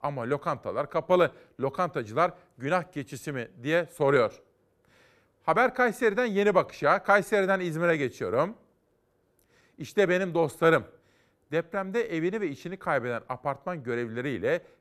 ama lokantalar kapalı. Lokantacılar günah geçisi mi diye soruyor. Haber Kayseri'den yeni bakışa. Kayseri'den İzmir'e geçiyorum. İşte benim dostlarım. Depremde evini ve işini kaybeden apartman görevlileriyle